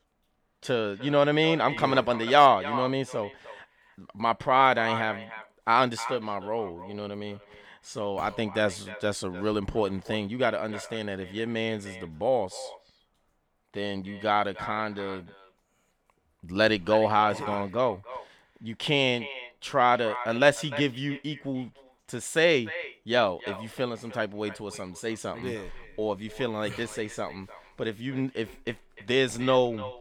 to, you know what I mean? I'm coming up under y'all. You know what I mean? So my pride I ain't have I understood my role, you know what I mean? So I think that's that's a real important thing. You gotta understand that if your man's is the boss, then you gotta kinda let it go how it's gonna go. You can't try to unless he give you equal to say Yo, if you feeling some type of way towards something, say something. Yeah. Or if you feeling like this, say something. But if you if if there's no